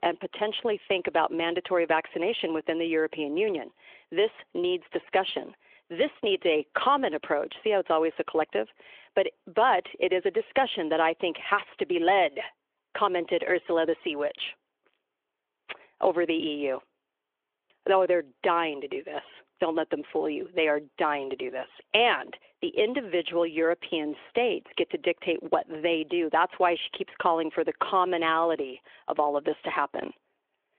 and potentially think about mandatory vaccination within the european union this needs discussion this needs a common approach see how it's always the collective but but it is a discussion that i think has to be led commented ursula the sea witch over the eu oh they're dying to do this don't let them fool you they are dying to do this and the individual european states get to dictate what they do that's why she keeps calling for the commonality of all of this to happen